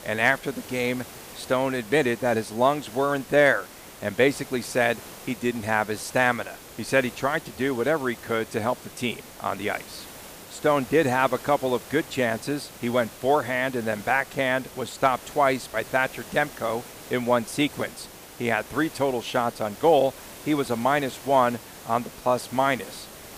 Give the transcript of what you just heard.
And after the game, Stone admitted that his lungs weren't there and basically said he didn't have his stamina. He said he tried to do whatever he could to help the team on the ice. Stone did have a couple of good chances. He went forehand and then backhand, was stopped twice by Thatcher Demko in one sequence. He had three total shots on goal. He was a minus one on the plus minus.